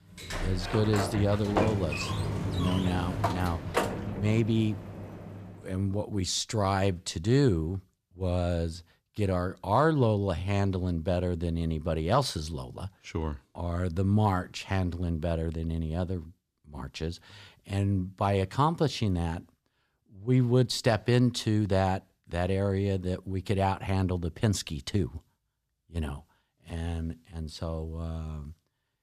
as good as the other lolas you know now now maybe and what we strive to do was get our our lola handling better than anybody else's lola sure are the march handling better than any other marches and by accomplishing that we would step into that that area that we could out handle the pinsky too you know and and so uh,